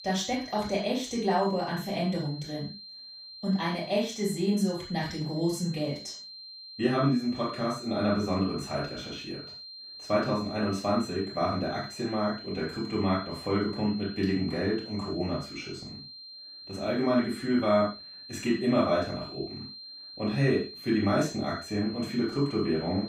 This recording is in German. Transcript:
Da steckt auch der echte Glaube an Veränderung drin. Und eine echte Sehnsucht nach dem großen Geld. Wir haben diesen Podcast in einer besonderen Zeit recherchiert. 2021 waren der Aktienmarkt und der Kryptomarkt noch vollgepumpt mit billigem Geld und Corona-Zuschüssen. Das allgemeine Gefühl war, es geht immer weiter nach oben. Und hey, für die meisten Aktien und viele Kryptowährungen